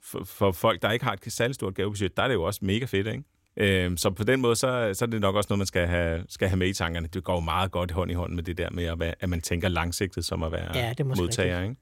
for, for folk, der ikke har et særligt stort gavebudget, der er det jo også mega fedt, ikke? Så på den måde så, så er det nok også noget, man skal have, skal have med i tankerne. Det går jo meget godt hånd i hånd med det der med, at, være, at man tænker langsigtet som at være ja, det modtager. Være. Ikke?